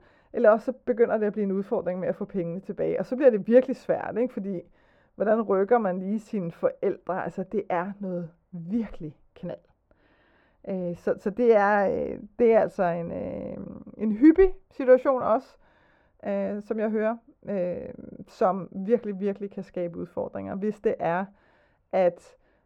eller også så begynder det at blive en udfordring med at få pengene tilbage, og så bliver det virkelig svært, ikke? fordi hvordan rykker man lige sine forældre, altså det er noget virkelig knald. Så, det, er, det er altså en, en hyppig situation også, som jeg hører, som virkelig, virkelig kan skabe udfordringer, hvis det er, at